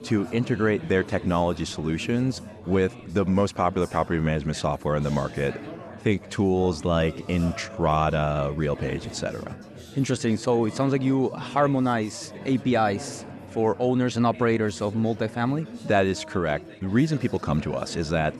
To integrate their technology solutions with the most popular property management software in the market. Think tools like Intrada, RealPage, et cetera. Interesting. So it sounds like you harmonize APIs for owners and operators of multifamily. That is correct. The reason people come to us is that,